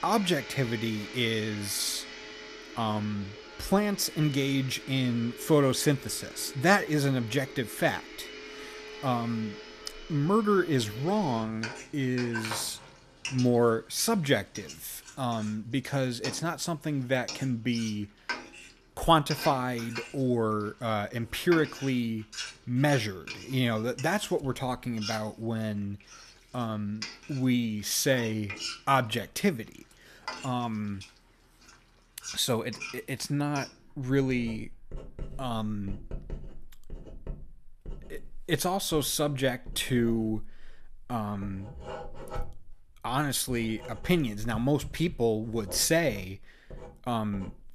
objectivity is um, plants engage in photosynthesis that is an objective fact um, murder is wrong is more subjective um, because it's not something that can be quantified or uh, empirically measured you know that, that's what we're talking about when um, we say objectivity um so it, it it's not really um, it, it's also subject to um honestly opinions now most people would say um